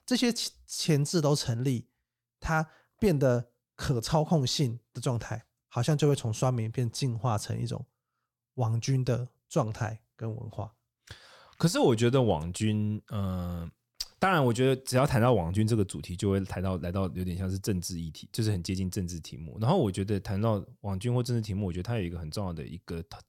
这些前置都成立，他变得可操控性的状态，好像就会从刷明变进化成一种网军的状态跟文化。可是我觉得网军，嗯、呃。当然，我觉得只要谈到网军这个主题，就会抬到来到有点像是政治议题，就是很接近政治题目。然后我觉得谈到网军或政治题目，我觉得它有一个很重要的一个